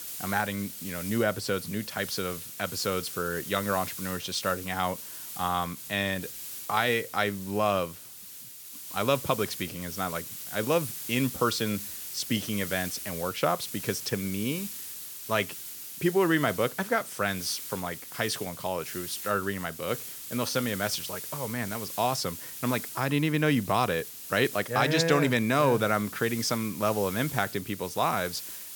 I'm adding, you know, new episodes, new types of episodes for younger entrepreneurs just starting out. Um, and I I love, I love public speaking. It's not like I love in person speaking events and workshops because to me, like people who read my book, I've got friends from like high school and college who started reading my book, and they'll send me a message like, "Oh man, that was awesome," and I'm like, "I didn't even know you bought it." right like yeah, i just yeah, don't yeah. even know that i'm creating some level of impact in people's lives